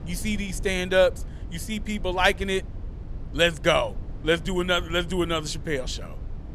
You see these stand ups, you see people liking it. Let's go. Let's do another let's do another Chappelle show.